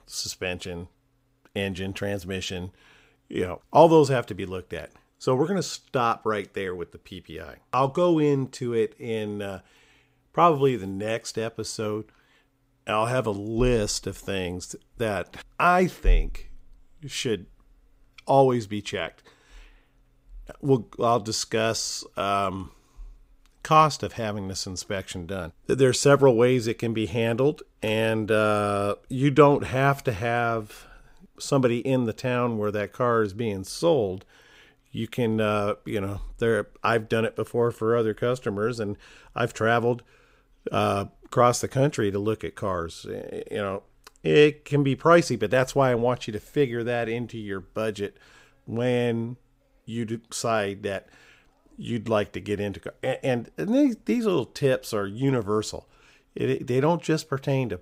suspension, engine transmission, you know all those have to be looked at. So we're gonna stop right there with the PPI. I'll go into it in uh, probably the next episode. I'll have a list of things that I think should always be checked. we'll I'll discuss um, cost of having this inspection done. There are several ways it can be handled, and uh, you don't have to have somebody in the town where that car is being sold. You can, uh you know, there. I've done it before for other customers, and I've traveled uh, across the country to look at cars. You know, it can be pricey, but that's why I want you to figure that into your budget when you decide that you'd like to get into car And, and these, these little tips are universal; it, it, they don't just pertain to